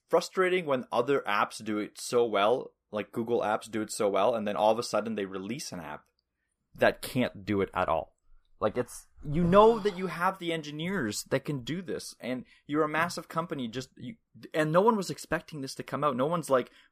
frustrating when other apps do it so well, like Google apps do it so well, and then all of a sudden they release an app that can't do it at all. Like it's you know that you have the engineers that can do this, and you're a massive company. Just you, and no one was expecting this to come out. No one's like